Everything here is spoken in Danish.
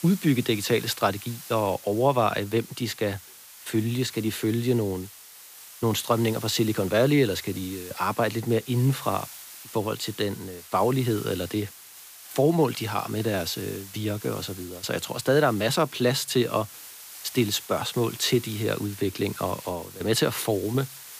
udbygge digitale strategier og overveje, hvem de skal følge. Skal de følge nogle, nogle strømninger fra Silicon Valley, eller skal de arbejde lidt mere indenfra i forhold til den øh, faglighed eller det formål, de har med deres øh, virke osv. Så, så jeg tror stadig, der er masser af plads til at stille spørgsmål til de her udviklinger og, og, være med til at forme,